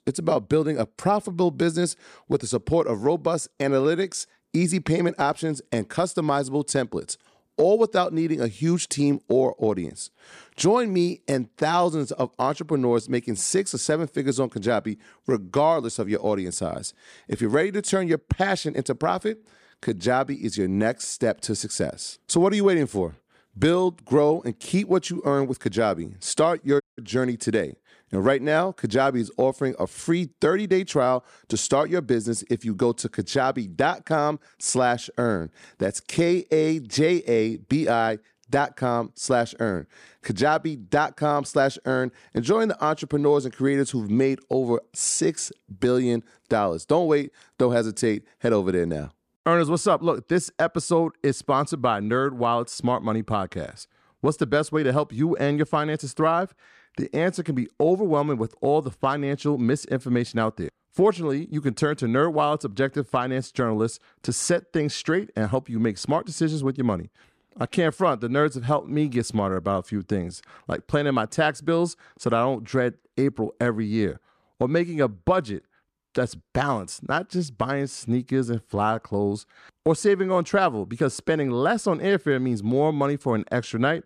it's about building a profitable business with the support of robust analytics, easy payment options, and customizable templates. All without needing a huge team or audience. Join me and thousands of entrepreneurs making six or seven figures on Kajabi, regardless of your audience size. If you're ready to turn your passion into profit, Kajabi is your next step to success. So, what are you waiting for? Build, grow, and keep what you earn with Kajabi. Start your journey today, and right now, Kajabi is offering a free 30-day trial to start your business. If you go to kajabi.com/earn, that's k-a-j-a-b-i.com/earn. Kajabi.com/earn and join the entrepreneurs and creators who've made over six billion dollars. Don't wait. Don't hesitate. Head over there now. Earners, what's up? Look, this episode is sponsored by Nerd Wild's Smart Money Podcast. What's the best way to help you and your finances thrive? The answer can be overwhelming with all the financial misinformation out there. Fortunately, you can turn to Nerd Wild's objective finance journalists to set things straight and help you make smart decisions with your money. I can't front the nerds have helped me get smarter about a few things, like planning my tax bills so that I don't dread April every year, or making a budget. That's balanced, not just buying sneakers and fly clothes, or saving on travel, because spending less on airfare means more money for an extra night